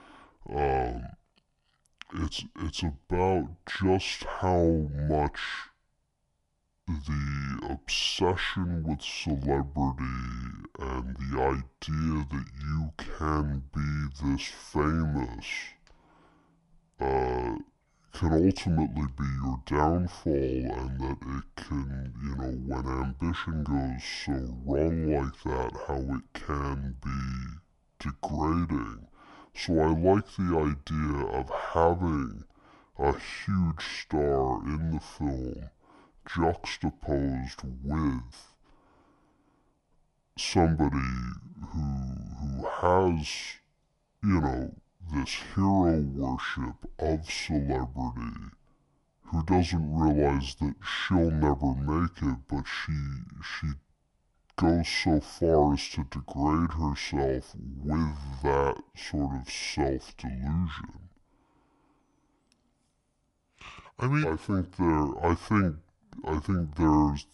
it's it's about just how much the obsession with celebrity and the idea that you can be this famous uh, can ultimately be your downfall, and that it can you know when ambition goes so wrong like that, how it can be degrading. So I like the idea of having a huge star in the film juxtaposed with somebody who who has, you know, this hero worship of celebrity who doesn't realize that she'll never make it but she she goes so far as to degrade herself with that sort of self-delusion. I mean I think there I think I think there's